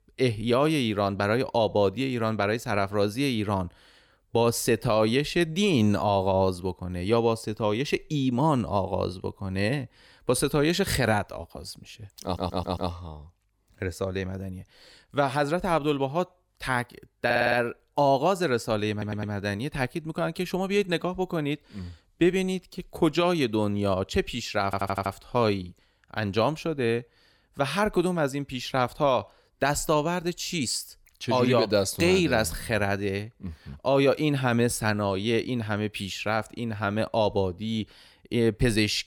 احیای ایران برای آبادی ایران برای سرفرازی ایران با ستایش دین آغاز بکنه یا با ستایش ایمان آغاز بکنه با ستایش خرد آغاز میشه آها رساله مدنیه و حضرت عبدالبهاء در آغاز رساله مدنی تاکید میکنن که شما بیایید نگاه بکنید ببینید که کجای دنیا چه پیشرفت هایی انجام شده و هر کدوم از این پیشرفت ها دستاورد چیست چه آیا غیر از خرده آیا این همه صنایع این همه پیشرفت این همه آبادی